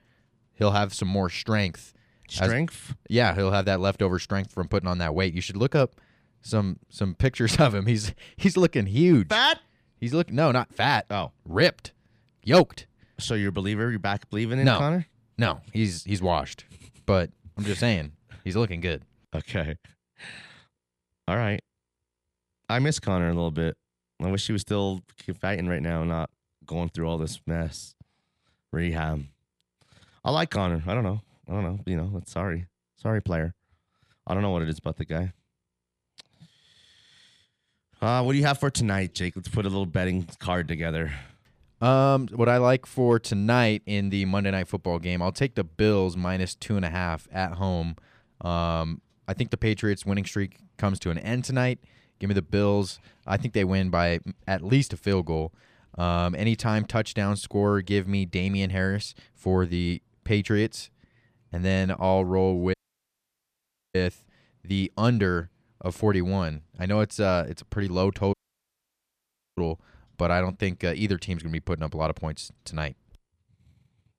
he'll have some more strength. Strength? As, yeah, he'll have that leftover strength from putting on that weight. You should look up some some pictures of him. He's he's looking huge. Fat? He's looking no, not fat. Oh. Ripped. Yoked. So you're a believer, you're back believing in no. Connor? No, he's he's washed. But I'm just saying he's looking good. Okay. All right. I miss Connor a little bit. I wish she was still fighting right now, not going through all this mess. Rehab. I like Connor. I don't know. I don't know. You know, it's sorry. Sorry, player. I don't know what it is about the guy. Uh, what do you have for tonight, Jake? Let's put a little betting card together. Um, what I like for tonight in the Monday night football game, I'll take the Bills minus two and a half at home. Um, I think the Patriots winning streak comes to an end tonight. Give me the Bills. I think they win by at least a field goal. Um, anytime touchdown score, give me Damian Harris for the Patriots, and then I'll roll with the under of forty-one. I know it's uh, it's a pretty low total, but I don't think uh, either team's going to be putting up a lot of points tonight.